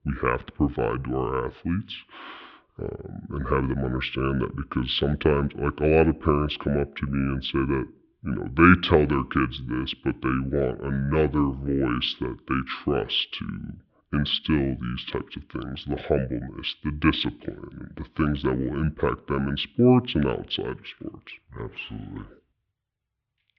we have to provide to our athletes um, and have them understand that because sometimes like a lot of parents come up to me and say that you know they tell their kids this but they want another voice that they trust to instill these types of things the humbleness the discipline and the things that will impact them in sports and outside of sports absolutely.